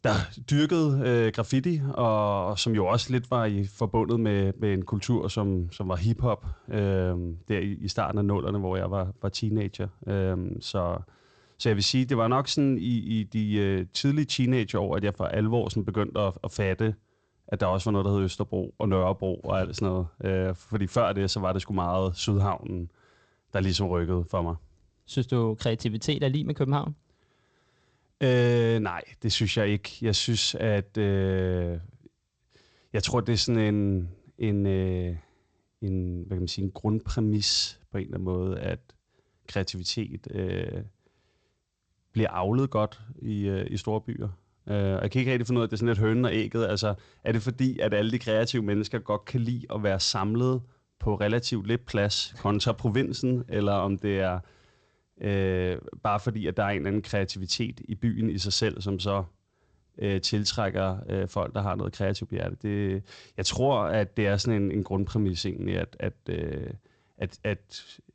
jeg dyrkede øh, graffiti, og, og som jo også lidt var i, forbundet med, med en kultur, som, som var hip hiphop øh, der i, i starten af nullerne, hvor jeg var, var teenager. Øh, så, så jeg vil sige, det var nok sådan i, i de øh, tidlige teenageår, at jeg for alvor som begyndte at fatte, at der også var noget, der hed Østerbro og Nørrebro og alt sådan noget. Øh, fordi før det, så var det sgu meget Sydhavnen, der ligesom rykkede for mig. Synes du, kreativitet er lige med København? Øh, nej, det synes jeg ikke. Jeg synes, at... Øh, jeg tror, det er sådan en... en øh, en, hvad kan man sige, en grundpræmis på en eller anden måde, at kreativitet øh, bliver aflet godt i, øh, i store byer. Øh, og jeg kan ikke rigtig finde ud af, at det er sådan lidt hønne og ægget. Altså, er det fordi, at alle de kreative mennesker godt kan lide at være samlet på relativt lidt plads kontra provinsen, eller om det er... Øh, bare fordi at der er en eller anden kreativitet i byen i sig selv, som så øh, tiltrækker øh, folk der har noget kreativt hjerte. Det, jeg tror, at det er sådan en, en grundpræmis egentlig, at at, øh, at, at